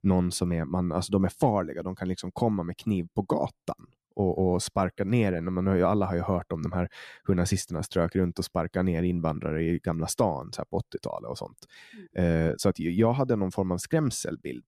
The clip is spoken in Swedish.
någon som är man, alltså De är farliga de kan liksom komma med kniv på gatan och, och sparka ner en. Man har ju, alla har ju hört om de här de hur nazisterna strök runt och sparkade ner invandrare i Gamla stan så här på 80-talet. och sånt mm. uh, så att Jag hade någon form av skrämselbild